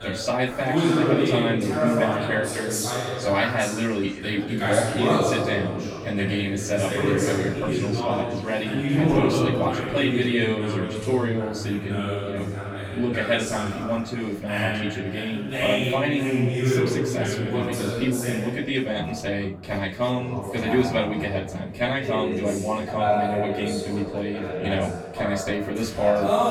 their scythe factions ahead of time their runebound characters so i had literally they you walk in and sit down and the game is set up ready to go your personal spot is ready i post like watch it played videos or tutorials so you can you know Look ahead of time if you want to. If not, I'll teach you the game. But I'm finding some success with it because people can look at the event and say, "Can I come?" Because I do this about a week ahead of time. Can I come? Do I want to come? I know what games going to be played. You know, can I stay for this part?